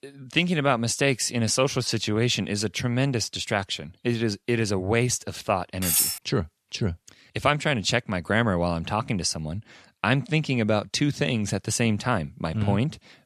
thinking about mistakes in a social situation is a tremendous distraction it is it is a waste of thought energy true true if i'm trying to check my grammar while i'm talking to someone i'm thinking about two things at the same time my mm-hmm. point